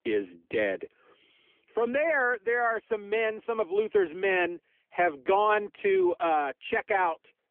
is dead. From there, there are some men, some of Luther's men have gone to uh, check out